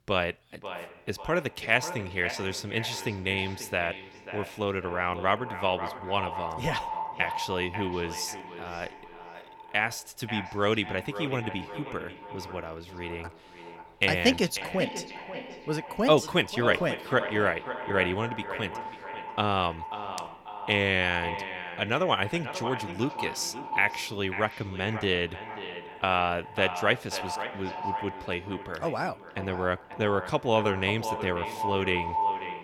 but as part of the casting here, so there's some interesting names that were floated around. Robert Duvall was one of them, yeah. actually, who was uh, asked to be Brody, but I think he wanted to be Hooper, was what I was reading. And I think it's Quint. Was it Quint? Oh, Quint. You're right. Quint. You're right. You're right. He wanted to be Quint. Um, And another one. I think George Lucas actually recommended uh, that Dreyfus was would would play Hooper. Oh, wow. And there were there were a couple other names that they were floating